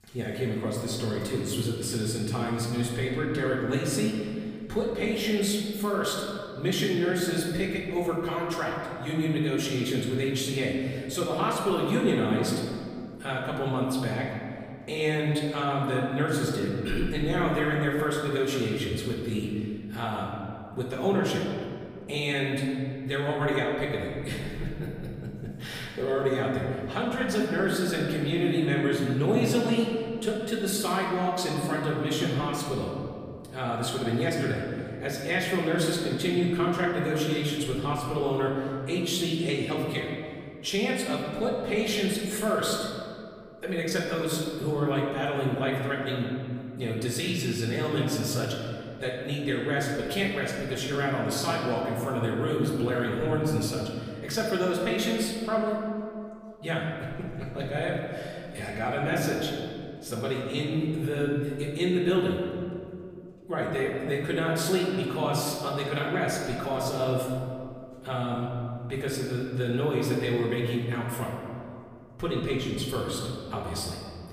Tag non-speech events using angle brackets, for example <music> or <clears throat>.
Yeah, I came across this story, too. This was at the Citizen Times newspaper. Derek Lacey put patients first. Mission nurses picket over contract. Union negotiations with HCA. So the hospital unionized a couple months back, and um, the nurses did, <clears throat> and now they're in their first negotiations with the... Uh, with the ownership, and they're already out picketing. <laughs> they're already out there. Hundreds of nurses and community members noisily took to the sidewalks in front of Mission Hospital. Uh, this would have been yesterday, as Asheville nurses continue contract negotiations with hospital owner HCA Healthcare. Chance of put patients first. I mean, except those who are like battling life-threatening, you know, diseases and ailments and such. That need their rest, but can't rest because you're out on the sidewalk in front of their rooms, blaring horns and such. Except for those patients, probably. Yeah, <laughs> like I have. I got a message. Somebody in the in the building. Right. They they could not sleep because uh, they could not rest because of, um, because of the, the noise that they were making out front. Putting patients first, obviously